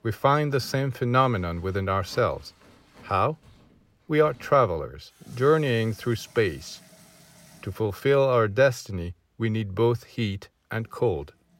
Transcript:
we find the same phenomenon within ourselves how we are travellers journeying through space to fulfil our destiny we need both heat and cold